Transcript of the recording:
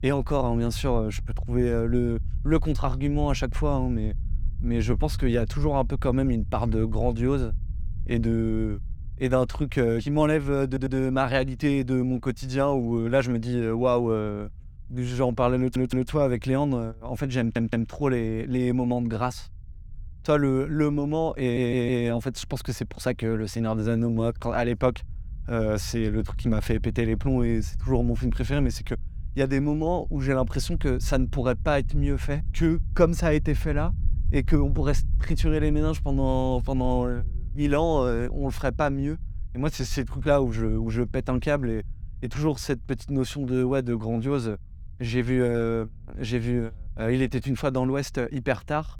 et encore, hein, bien sûr, je peux trouver le, le contre-argument à chaque fois, hein, mais, mais je pense qu'il y a toujours un peu, quand même, une part de grandiose et de et d'un truc qui m'enlève de ma réalité et de mon quotidien. Où là, je me dis, waouh, j'en parlais de toi avec Léandre. En fait, j'aime trop les, les moments de grâce. Toi, le, le moment, et en fait, je pense que c'est pour ça que le Seigneur des Anneaux, moi, quand, à l'époque, euh, c'est le truc qui m'a fait péter les plombs et c'est toujours mon film préféré mais c'est que il y a des moments où j'ai l'impression que ça ne pourrait pas être mieux fait que comme ça a été fait là et que qu'on pourrait se triturer les ménages pendant pendant 1000 ans euh, on le ferait pas mieux et moi c'est ces trucs là où je, où je pète un câble et, et toujours cette petite notion de ouais de grandiose j'ai vu euh, j'ai vu euh, il était une fois dans l'ouest hyper tard